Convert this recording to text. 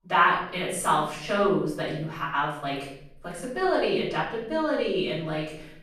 that in itself shows that you have like flexibility, adaptability, and like